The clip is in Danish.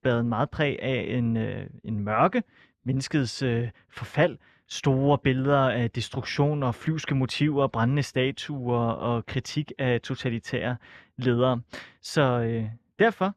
været øh, meget præg af en, øh, en mørke, menneskets øh, forfald store billeder af destruktion og flyvske motiver, brændende statuer og kritik af totalitære ledere. Så øh, derfor